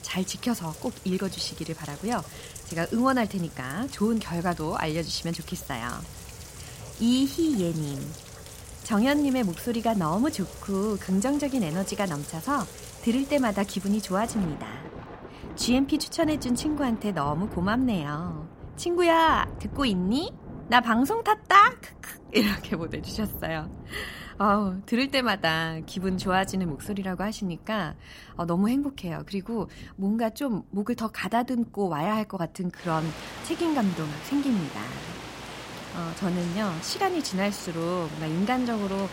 잘 지켜서 꼭 읽어 주시기를 바라고요. 제가 응원할 테니까 좋은 결과도 알려 주시면 좋겠어요. 이희예 님. 정현 님의 목소리가 너무 좋고 긍정적인 에너지가 넘쳐서 들을 때마다 기분이 좋아집니다. GMP 추천해 준 친구한테 너무 고맙네요. 친구야, 듣고 있니? 나 방송 탔다! 이렇게 보내주셨어요. 어, 들을 때마다 기분 좋아지는 목소리라고 하시니까, 어, 너무 행복해요. 그리고 뭔가 좀 목을 더 가다듬고 와야 할것 같은 그런 책임감도 막 생깁니다. 어, 저는요, 시간이 지날수록 뭔가 인간적으로